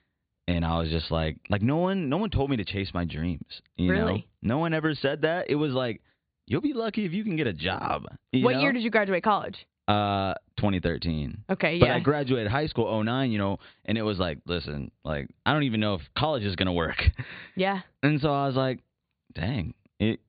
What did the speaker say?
and I was just like like no one no one told me to chase my dreams. You really? know? No one ever said that. It was like you'll be lucky if you can get a job. You what know? year did you graduate college? Uh twenty thirteen. Okay. But yes. I graduated high school, oh nine, you know, and it was like, listen, like I don't even know if college is gonna work. Yeah. and so I was like, dang. It,